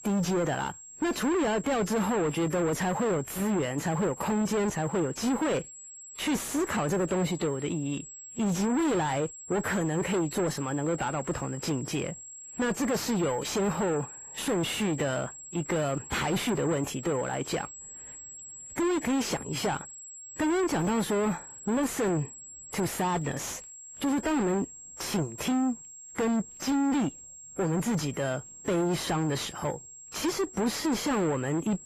低阶的啦。那处理掉掉之后，我觉得我才会有资源，才会有空间，才会有机会去思考这个东西对我的意义，以及未来我可能可以做什么，能够达到不同的境界。那这个是有先后顺序的一个排序的问题，对我来讲，各位可以想一下，刚刚讲到说，listen to sadness，就是当我们倾听跟经历我们自己的悲伤的时候。其实不是像我们一